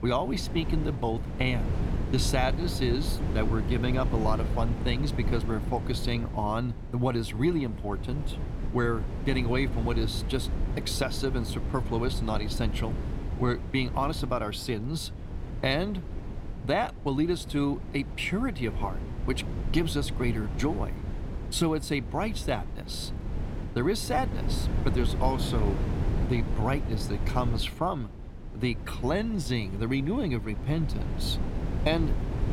we always speak in the both and the sadness is that we're giving up a lot of fun things because we're focusing on what is really important we're getting away from what is just excessive and superfluous and not essential we're being honest about our sins and that will lead us to a purity of heart which gives us greater joy so it's a bright sadness there is sadness but there's also the brightness that comes from the cleansing the renewing of repentance and